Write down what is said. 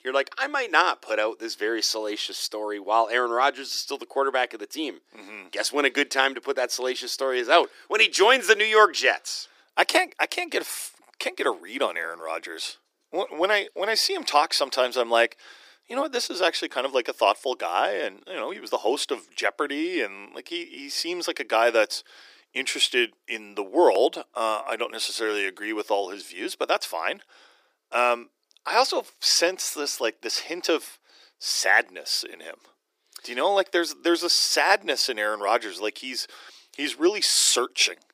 you're like, I might not put out this very salacious story while Aaron Rodgers is still the quarterback of the team. Mm-hmm. Guess when a good time to put that salacious story is out? When he joins the New York Jets. I can't, I can't, get a f- can't get, a read on Aaron Rodgers. W- when I when I see him talk, sometimes I'm like, you know, what? this is actually kind of like a thoughtful guy, and you know, he was the host of Jeopardy, and like he, he seems like a guy that's interested in the world. Uh, I don't necessarily agree with all his views, but that's fine. Um, I also sense this like this hint of sadness in him. Do you know, like, there's there's a sadness in Aaron Rodgers. Like he's he's really searching.